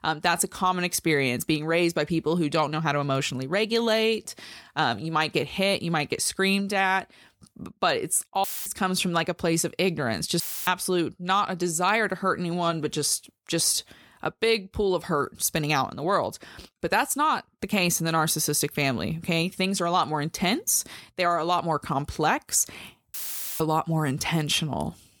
Um, that's a common experience being raised by people who don't know how to emotionally regulate. Um, you might get hit, you might get screamed at but it's always comes from like a place of ignorance just absolute not a desire to hurt anyone but just just a big pool of hurt spinning out in the world but that's not the case in the narcissistic family okay things are a lot more intense they are a lot more complex are a lot more intentional